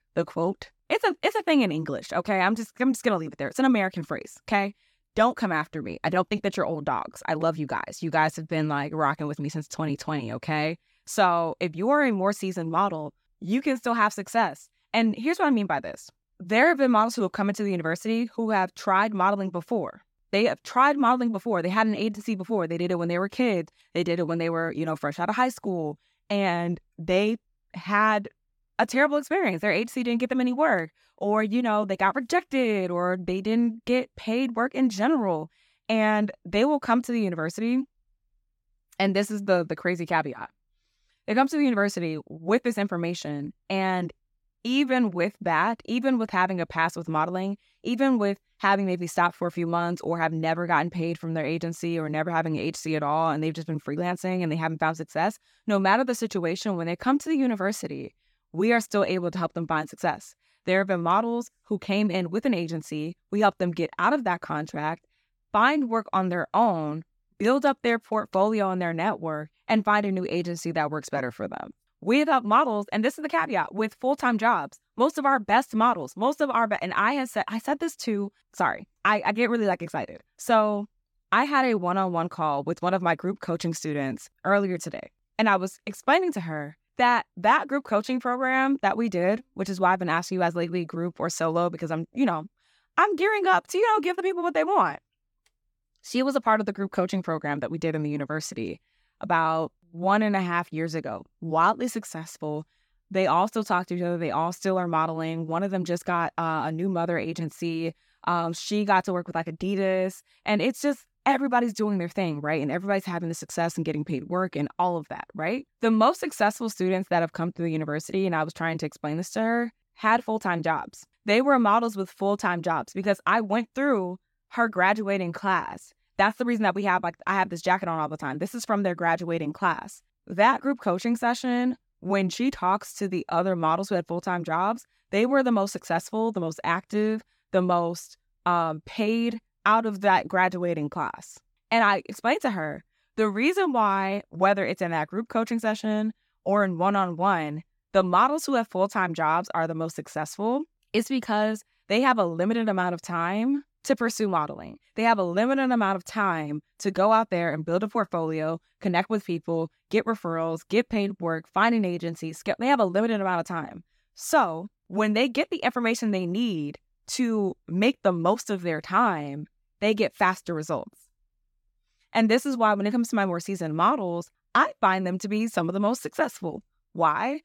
the quote it's a it's a thing in english okay I'm just I'm just gonna leave it there. It's an American phrase. okay? Don't come after me. I don't think that you're old dogs. I love you guys. You guys have been like rocking with me since 2020, okay? So if you are a more seasoned model, you can still have success. and here's what I mean by this. There have been models who have come into the university who have tried modeling before. They have tried modeling before. They had an agency before. They did it when they were kids. They did it when they were, you know, fresh out of high school, and they had a terrible experience. Their agency didn't get them any work, or you know, they got rejected, or they didn't get paid work in general. And they will come to the university, and this is the the crazy caveat. They come to the university with this information, and. Even with that, even with having a pass with modeling, even with having maybe stopped for a few months or have never gotten paid from their agency or never having an HC at all, and they've just been freelancing and they haven't found success, no matter the situation, when they come to the university, we are still able to help them find success. There have been models who came in with an agency. We help them get out of that contract, find work on their own, build up their portfolio and their network, and find a new agency that works better for them. We have models, and this is the caveat: with full-time jobs, most of our best models, most of our, be- and I have said, I said this to Sorry, I, I get really like excited. So, I had a one-on-one call with one of my group coaching students earlier today, and I was explaining to her that that group coaching program that we did, which is why I've been asking you guys lately, group or solo, because I'm, you know, I'm gearing up to you know give the people what they want. She was a part of the group coaching program that we did in the university about. One and a half years ago, wildly successful. They all still talk to each other. They all still are modeling. One of them just got uh, a new mother agency. Um, she got to work with like Adidas. And it's just everybody's doing their thing, right? And everybody's having the success and getting paid work and all of that, right? The most successful students that have come through the university, and I was trying to explain this to her, had full time jobs. They were models with full time jobs because I went through her graduating class. That's the reason that we have, like, I have this jacket on all the time. This is from their graduating class. That group coaching session, when she talks to the other models who had full time jobs, they were the most successful, the most active, the most um, paid out of that graduating class. And I explained to her the reason why, whether it's in that group coaching session or in one on one, the models who have full time jobs are the most successful is because they have a limited amount of time. To pursue modeling, they have a limited amount of time to go out there and build a portfolio, connect with people, get referrals, get paid work, find an agency. Scale. They have a limited amount of time. So, when they get the information they need to make the most of their time, they get faster results. And this is why, when it comes to my more seasoned models, I find them to be some of the most successful. Why?